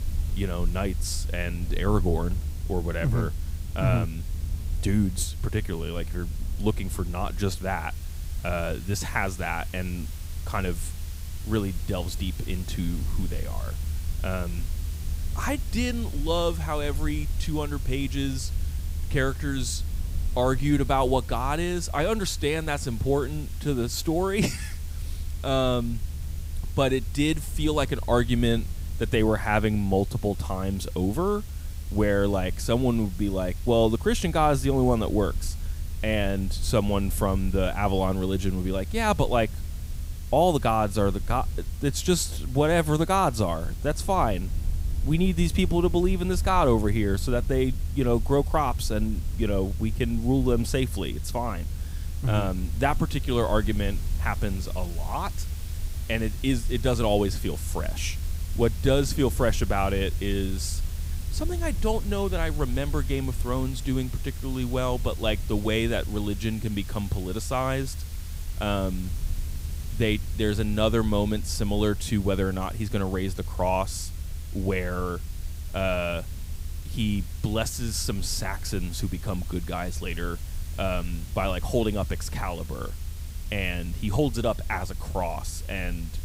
you know, knights and Aragorn or whatever. Mm-hmm. Um, mm-hmm. Dudes, particularly, like if you're looking for not just that, uh, this has that and kind of really delves deep into who they are. Um, I didn't love how every 200 pages characters argued about what god is i understand that's important to the story um, but it did feel like an argument that they were having multiple times over where like someone would be like well the christian god is the only one that works and someone from the avalon religion would be like yeah but like all the gods are the god it's just whatever the gods are that's fine We need these people to believe in this God over here, so that they, you know, grow crops and you know we can rule them safely. It's fine. Mm -hmm. Um, That particular argument happens a lot, and it is it doesn't always feel fresh. What does feel fresh about it is something I don't know that I remember Game of Thrones doing particularly well, but like the way that religion can become politicized. um, They there's another moment similar to whether or not he's going to raise the cross. Where uh, he blesses some Saxons who become good guys later um, by like holding up Excalibur, and he holds it up as a cross, and